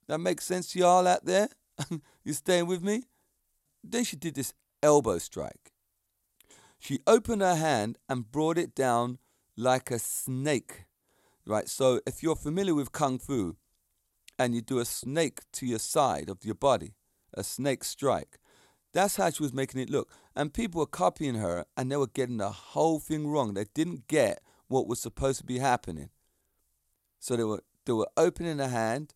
That makes sense to you all out there? you staying with me? Then she did this elbow strike. She opened her hand and brought it down like a snake. Right, so if you're familiar with kung fu and you do a snake to your side of your body, a snake strike. That's how she was making it look. And people were copying her and they were getting the whole thing wrong. They didn't get what was supposed to be happening. So they were, they were opening her hand,